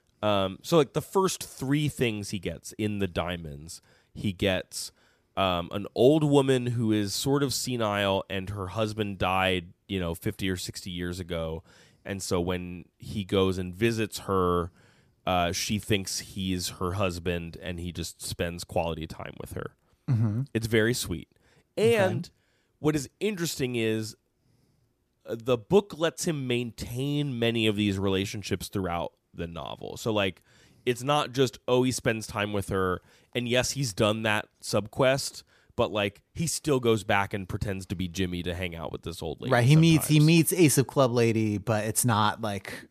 so, like, the first three things he gets in the diamonds, he gets. Um, an old woman who is sort of senile and her husband died, you know, 50 or 60 years ago. And so when he goes and visits her, uh, she thinks he's her husband and he just spends quality time with her. Mm-hmm. It's very sweet. And mm-hmm. what is interesting is the book lets him maintain many of these relationships throughout the novel. So, like, it's not just, oh, he spends time with her and yes he's done that subquest but like he still goes back and pretends to be jimmy to hang out with this old lady right he sometimes. meets he meets ace of club lady but it's not like